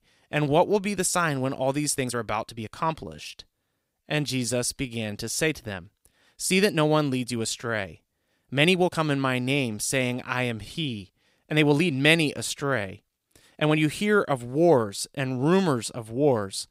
and what will be the sign when all these things are about to be accomplished? And Jesus began to say to them See that no one leads you astray. Many will come in my name, saying, I am he, and they will lead many astray. And when you hear of wars and rumors of wars,